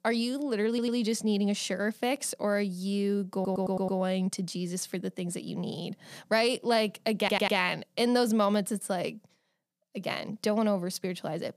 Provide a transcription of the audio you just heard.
are you literally just needing a sure fix or are you going to Jesus for the things that you need? Right? Like, again, in those moments, it's like, again, don't want to over spiritualize it.